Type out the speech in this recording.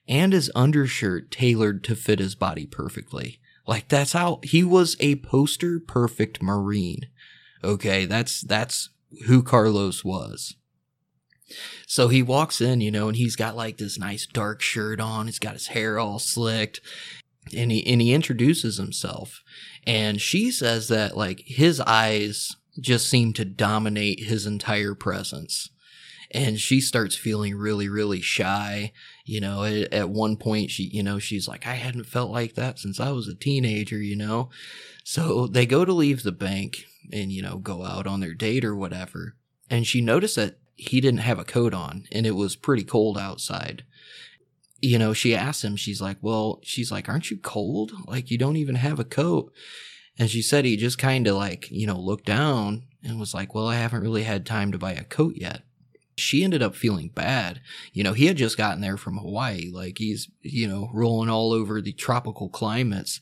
and his undershirt tailored to fit his body perfectly. Like that's how he was a poster perfect marine. Okay, that's that's who Carlos was. So he walks in, you know, and he's got like this nice dark shirt on, he's got his hair all slicked and he, and he introduces himself and she says that like his eyes just seem to dominate his entire presence and she starts feeling really really shy you know at one point she you know she's like i hadn't felt like that since i was a teenager you know so they go to leave the bank and you know go out on their date or whatever and she noticed that he didn't have a coat on and it was pretty cold outside you know, she asked him, she's like, well, she's like, aren't you cold? Like, you don't even have a coat. And she said he just kind of like, you know, looked down and was like, well, I haven't really had time to buy a coat yet. She ended up feeling bad. You know, he had just gotten there from Hawaii. Like, he's, you know, rolling all over the tropical climates